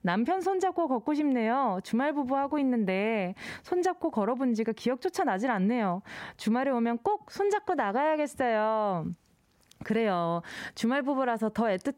남편 손잡고 걷고 싶네요 주말 부부 하고 있는데 손잡고 걸어본지가 기억조차 나질 않네요 주말에 오면 꼭 손잡고 나가야겠어요. 그래요. 주말 부부라서 더